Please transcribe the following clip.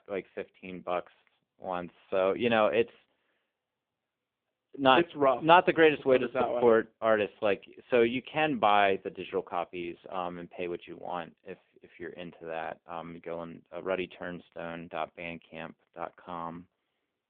like fifteen bucks once. So you know, it's. Not it's rough. not the greatest we'll way to support way. artists. Like so, you can buy the digital copies um, and pay what you want if if you're into that. Um, you go on uh, ruddyturnstone.bandcamp.com